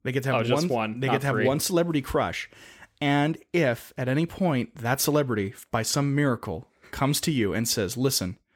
they get to have oh, one, just one they not get to three. have one celebrity crush and if at any point that celebrity by some miracle comes to you and says, "Listen,"